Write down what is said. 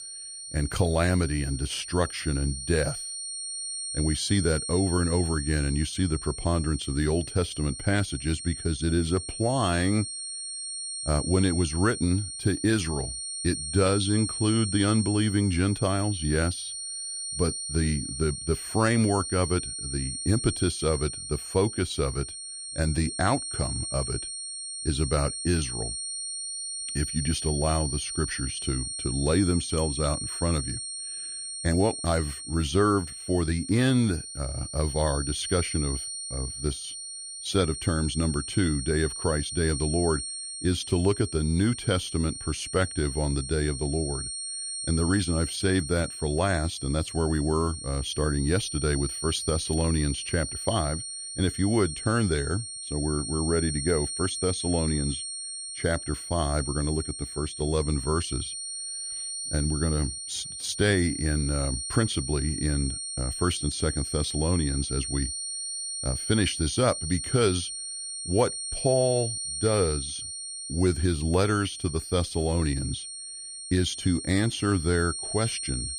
and calamity and destruction and death. And we see that over and over again. And you see the preponderance of the Old Testament passages because it is applying uh, when it was written to Israel. It does include the unbelieving Gentiles, yes, but the, the, the framework of it, the impetus of it, the focus of it, and the outcome of it is about Israel, if you just allow the scriptures to, to lay themselves out in front of you. And what I've reserved for the end uh, of our discussion of, of this set of terms, number two, day of Christ, day of the Lord is to look at the New Testament perspective on the day of the Lord. And the reason I've saved that for last, and that's where we were uh, starting yesterday with 1 Thessalonians chapter 5. And if you would turn there so we're, we're ready to go. 1 Thessalonians chapter 5. We're going to look at the first 11 verses. And we're going to s- stay in um, principally in uh, 1 and 2 Thessalonians as we uh, finish this up because what Paul does with his letters to the Thessalonians is to answer their question